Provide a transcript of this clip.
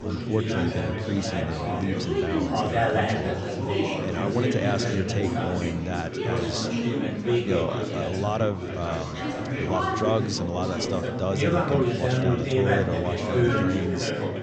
unfortunately been increasing in leaps and bounds in our country. And I wanted to ask your take on that as you know a, a lot of um, a lot of drugs and a lot of that stuff does end up getting flushed down the toilet or washed down the drains